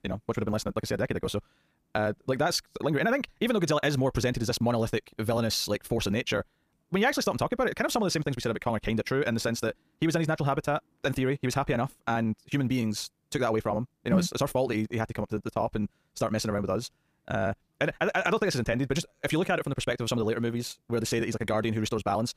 you know, which would have been less than like I say a decade ago. So, uh, like that's lingering. And I think even though Godzilla is more presented as this monolithic villainous like force of nature. When you actually stop and talk about it, kind of some of the same things we said about Kong are kind of true in the sense that he was in his natural habitat, in theory. He was happy enough, and human beings took that away from him. You know, mm-hmm. it's it's our fault that he, he had to come up to the top and start messing around with us. Uh, and I, I don't think this is intended, but just if you look at it from the perspective of some of the later movies where they say that he's like a guardian who restores balance,